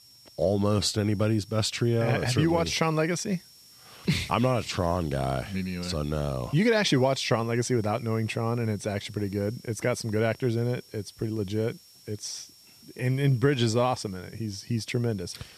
almost anybody's best trio. Uh, have certainly. you watched Sean Legacy? I'm not a Tron guy, Maybe you so am. no. You could actually watch Tron Legacy without knowing Tron, and it's actually pretty good. It's got some good actors in it. It's pretty legit. It's and, and Bridges is awesome in it. He's he's tremendous.